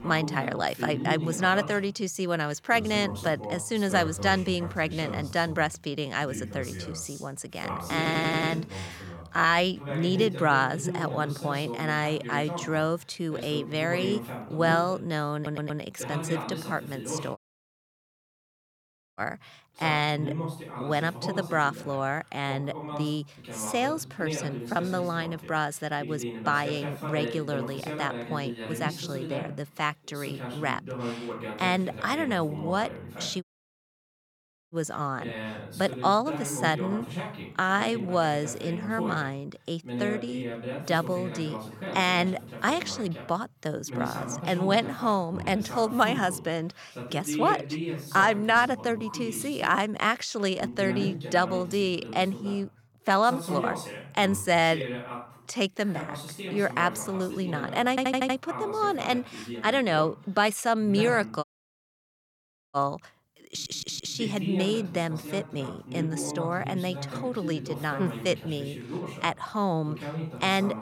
my entire life. I, I was not a 32C when I was pregnant, but as soon as I was done being pregnant and done breastfeeding, I was a 32C once again. And I needed bras at one point, and I, I drove to a very well known, expensive department store and went up to the bra floor. And the salesperson from the line of bras that I was buying regularly at that point was actually there, the factory rep. And I don't know what she was on, but all of a sudden, I was in her mind a 30 double D. And I actually bought those bras and went home and told my husband, Guess what? I'm not a 32 C. I'm actually a 30 double D. And he fell on the floor and said, Take them back. You're absolutely not. And I put them on. And I don't know, by some miracle, she had made them fit me in the store, and they totally did not mm. fit me at home. And